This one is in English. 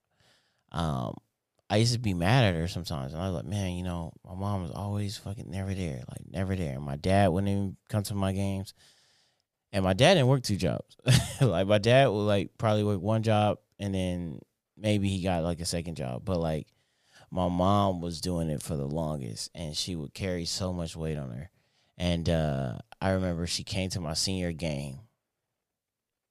um, I used to be mad at her sometimes and I was like, Man, you know, my mom was always fucking never there, like never there. And my dad wouldn't even come to my games. And my dad didn't work two jobs. like my dad would like probably work one job and then maybe he got like a second job. But like my mom was doing it for the longest and she would carry so much weight on her and uh I remember she came to my senior game,